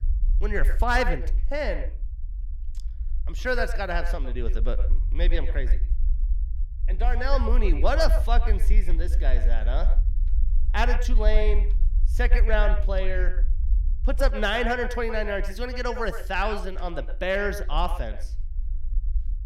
when you're 5 and 10 i'm sure that's got to have something to do with it but maybe i'm crazy and Darnell Mooney, what a fucking season this guy's at, huh? Out of Tulane, second round player, puts up 929 yards. He's going to get over a thousand on the Bears' offense.